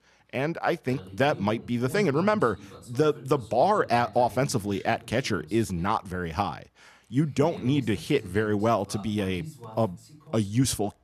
And I think that might be the thing. And remember, the, the bar at, offensively at catcher is not very high. You don't need to hit very well to be a a, a useful